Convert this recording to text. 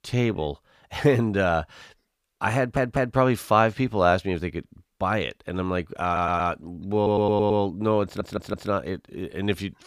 table, and uh, I had probably five people ask me if they could buy it and i'm like uh, well no it's not it, it and if you